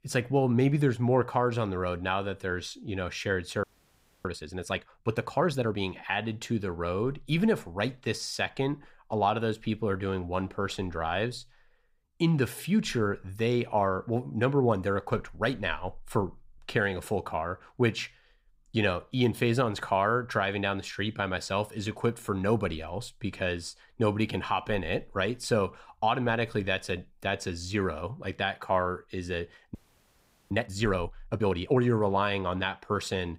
It's like, "Well, maybe there's more cars on the road now that there's, you know, shared services." And it's like but the cars that are being added to the road even if right this second a lot of those people are doing one person drives in the future they are well number one they're equipped right now for carrying a full car which you know Ian Faison's car driving down the street by myself is equipped for nobody else because nobody can hop in it right so automatically that's a that's a zero like that car is a net zero Ability, or you're relying on that person